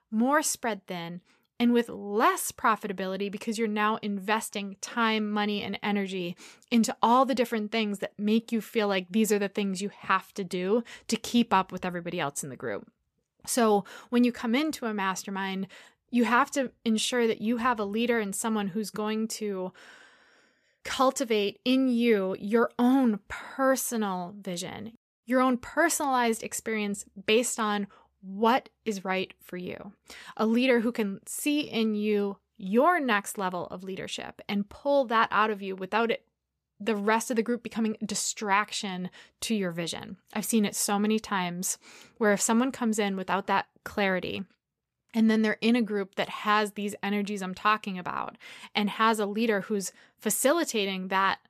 more spread thin. And with less profitability because you're now investing time, money, and energy into all the different things that make you feel like these are the things you have to do to keep up with everybody else in the group. So when you come into a mastermind, you have to ensure that you have a leader and someone who's going to cultivate in you your own personal vision, your own personalized experience based on what is right for you a leader who can see in you your next level of leadership and pull that out of you without it the rest of the group becoming a distraction to your vision I've seen it so many times where if someone comes in without that clarity and then they're in a group that has these energies I'm talking about and has a leader who's facilitating that